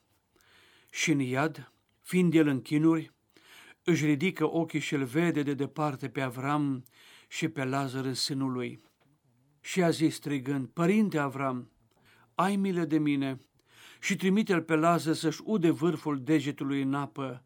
Și în iad, fiind el în chinuri, își ridică ochii și îl vede de departe pe Avram și pe Lazar în sânul lui. Și a zis strigând, Părinte Avram, ai mile de mine și trimite-l pe lază să-și ude vârful degetului în apă